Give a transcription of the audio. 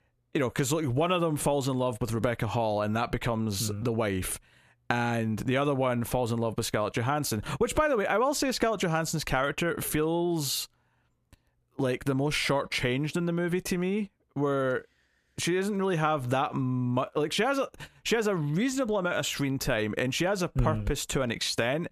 you know, because, like, one of them falls in love with Rebecca Hall and that becomes mm-hmm. the wife. And the other one falls in love with Scarlett Johansson, which, by the way, I will say Scarlett Johansson's character feels like the most shortchanged in the movie to me, where she doesn't really have that much like she has a, she has a reasonable amount of screen time and she has a purpose mm. to an extent